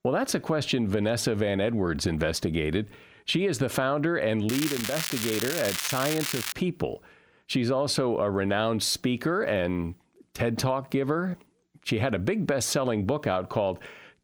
Well, that's a question Vanessa Van Edwards investigated. She is the founder and lead investigator at Science of People. She's also a renowned speaker and TED Talk giver. She had a big best selling book out called.